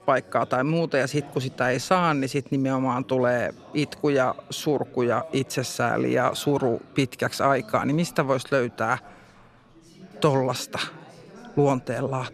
tai muuta ja sitten kun sitä ei saa, niin sitten nimenomaan tulee itkuja, surkuja, itsesääli ja suru pitkäksi aikaa. Niin mistä voisi löytää tollasta